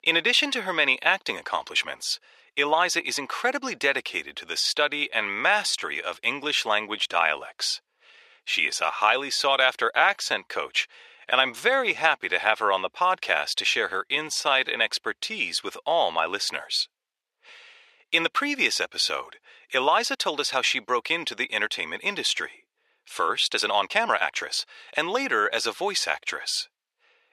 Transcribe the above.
in addition to her many acting accomplishments, Eliza is incredibly dedicated to the study and mastery of English language dialects. She is a highly sought after accent coach, and I'm very happy to have her on the podcast to share her insight and expertise with all my listeners. In the previous episode, Eliza told us how she broke into the entertainment industry, first as an on camera actress, and later as a voice actress.